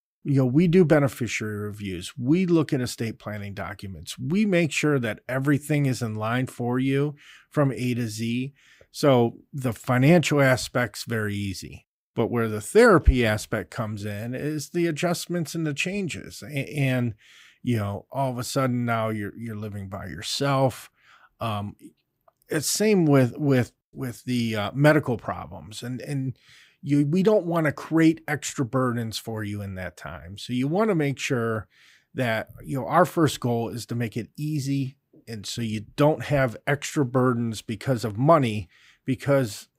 you know, we do beneficiary reviews. We look at estate planning documents. We make sure that everything is in line for you from A to Z. So the financial aspect's very easy, but where the therapy aspect comes in is the adjustments and the changes. And, and you know, all of a sudden now you're, you're living by yourself. Um, it's same with, with, with the uh, medical problems. and, and you, we don't want to create extra burdens for you in that time. So you want to make sure that you know, our first goal is to make it easy, and so you don't have extra burdens because of money, because,